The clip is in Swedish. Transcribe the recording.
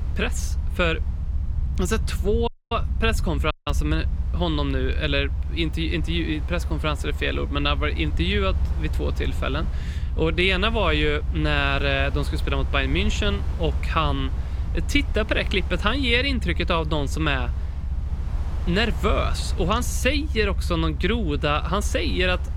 press. för. har alltså, sett två presskonferenser med, honom nu, eller intervju, intervju, presskonferenser är fel ord, men han var intervjuat vid två tillfällen. och Det ena var ju när de skulle spela mot Bayern München och han tittar på det här klippet. Han ger intrycket av någon som är nervös och han säger också någon groda. Han säger att